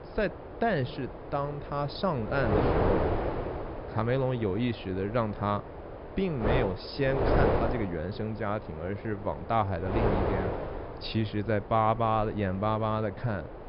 在。但是当他上岸的时候，卡梅隆有意识的让他，并没有先看他这个原生家庭，而是往大海的另一边，其实在巴巴的、眼巴巴的看